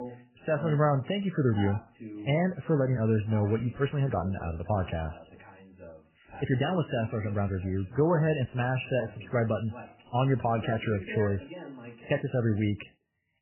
staff sergeant brown thank you for the review and for letting others know what you personally have gotten out of the podcast if you're down with staff sergeant brown's review go ahead and smash that subscribe button on your podcatcher of choice catch us every week